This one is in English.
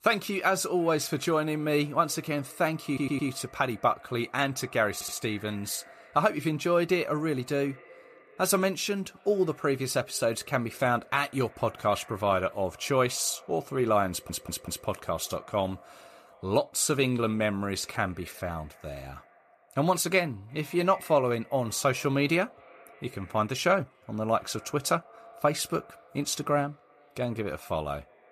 Thank you as always for joining me. Once again thank you to Paddy Buckley and to Gary Stevens. I hope you've enjoyed it, I really do. As I mentioned, all the previous episodes can be found at your podcast provider of choice, or three Podcast dot Lots of England memories can be found there. And once again, if you're not following on social media, you can find the show on the likes of Twitter, Facebook, Instagram Go and give it a follow.